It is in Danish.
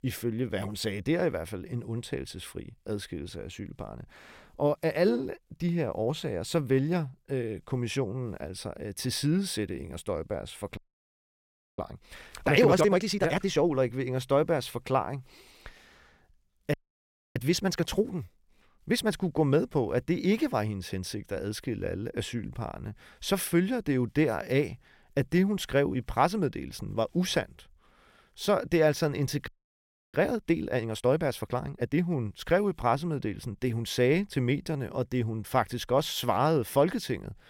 ifølge hvad hun sagde. Det er i hvert fald en undtagelsesfri adskillelse af asylparene. Og af alle de her årsager, så vælger øh, kommissionen altså at øh, tilsidesætte Inger Støjbergs forklaring. Og der er jo også, gjort, det må jeg ikke lige sige, der ja. er det sjove eller ikke, ved Inger Støjbergs forklaring, at hvis man skal tro den, hvis man skulle gå med på, at det ikke var hendes hensigt at adskille alle asylparene, så følger det jo deraf, at det hun skrev i pressemeddelelsen var usandt. Så det er altså en integreret del af Inger Støjbergs forklaring, at det, hun skrev i pressemeddelelsen, det, hun sagde til medierne, og det, hun faktisk også svarede Folketinget,